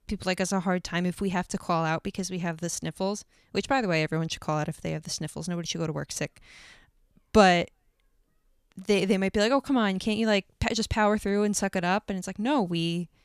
People like us a hard time if we have to call out because we have the sniffles. Which, by the way, everyone should call out if they have the sniffles. Nobody should go to work sick. But they they might be like, "Oh, come on, can't you like pa- just power through and suck it up?" And it's like, "No, we